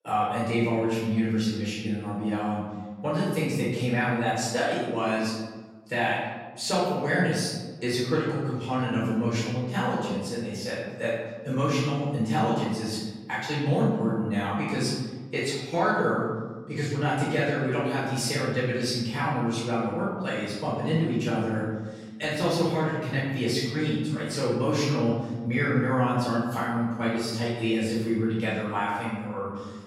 um, and Dave Alridge from the University of Michigan and RBL. And one of the things that came out of that study was that self awareness is a critical component of emotional intelligence. And they said that emotional intelligence is actually more important now because it's harder. Because we're not together, we don't have these serendipitous encounters around the workplace bumping into each other. And it's also harder to connect via screens, right? So emotional mirror neurons aren't firing quite as tightly as if we were together laughing or